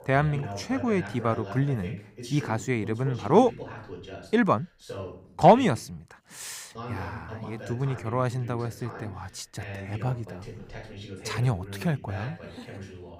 대한민국 최고의 디바로 불리는 이 가수의 이름은 바로 1번 검이었습니다. 야, 이게 두 분이 결혼하신다고 했을 때 와, 진짜 대박이다. 자녀 어떻게 할 거야?